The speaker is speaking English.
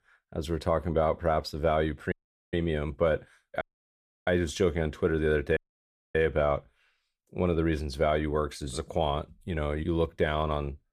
as we're talking about perhaps the value premium but i was joking on twitter the other day about one of the reasons value works is a quant you know you look down on